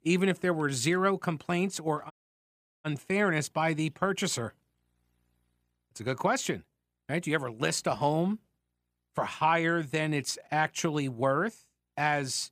even if there were zero complaints or unfairness by the purchaser that's a good question right do you ever list a home for higher than it's actually worth as